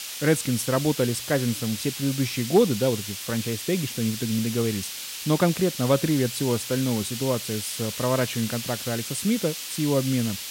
Редскинс работали с Казинсом все предыдущие годы, да, вот эти франчайз-теги, что они в итоге не договорились. Но конкретно в отрыве от всего остального ситуация с проворачиванием контракта Алекса Смита, с его обменом,